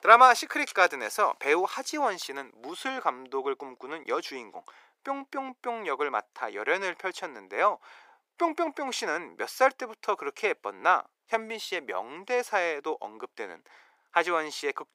드라마 시크릿가든에서 배우 하지원씨는 무술감독을 꿈꾸는 여주인공 뿅뿅뿅 역을 맡아 열연을 펼쳤는데요. 뿅뿅뿅씨는 몇살 때부터 그렇게 예뻤나 현빈씨의 명대사에도 언급되는 하지원씨의